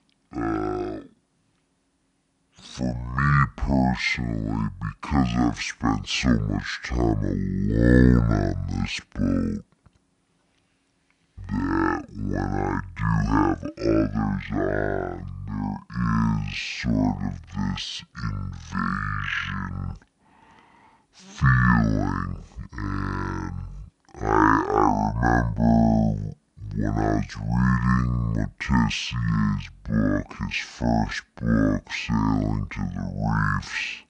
for me personally, because I've spent so much time alone on this boat, that when I do have others on, there is sort of this invasion. Feeling and I, I remember when I was reading Motissier's book, his first book, Sailing to the Reefs.